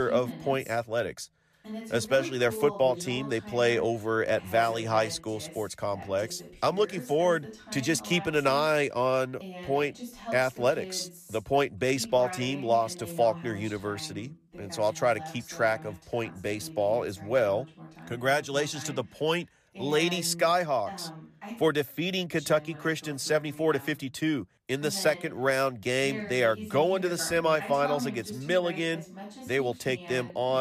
of Point Athletics, especially their football team. They play over at Valley High School Sports Complex. I'm looking forward to just keeping an eye on Point Athletics. The Point baseball team lost to Faulkner University and so i'll try to keep track of point baseball as well congratulations to the point lady skyhawks for defeating kentucky christian 74-52 in the second round game they are going to the semifinals against milligan they will take them